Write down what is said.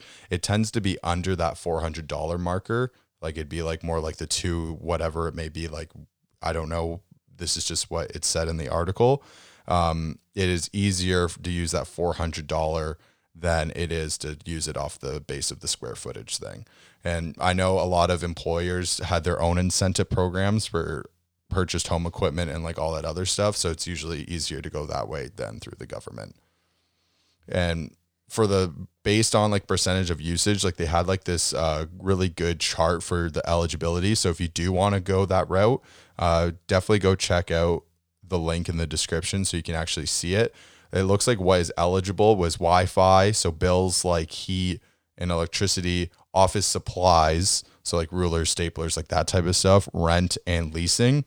it tends to be under that $400 marker. Like it'd be like more like the two whatever it may be like I don't know. This is just what it said in the article. Um, it is easier to use that $400 than it is to use it off the base of the square footage thing. And I know a lot of employers had their own incentive programs for purchased home equipment and like all that other stuff. So it's usually easier to go that way than through the government. And for the based on like percentage of usage, like they had like this uh, really good chart for the eligibility. So if you do wanna go that route, uh, definitely go check out the link in the description so you can actually see it. It looks like what is eligible was Wi-Fi, so bills like heat and electricity, office supplies, so like rulers, staplers, like that type of stuff, rent and leasing,